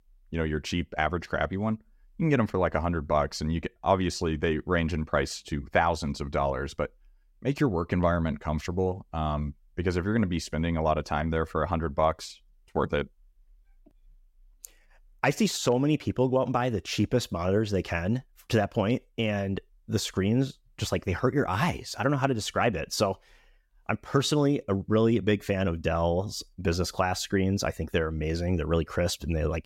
you know, your cheap, average, crappy one, you can get them for like a hundred bucks. And you can obviously, they range in price to thousands of dollars, but make your work environment comfortable. um, Because if you're going to be spending a lot of time there for a hundred bucks, it's worth it. I see so many people go out and buy the cheapest monitors they can to that point, and the screens just like they hurt your eyes. I don't know how to describe it. So, I'm personally a really big fan of Dell's business class screens. I think they're amazing. They're really crisp, and they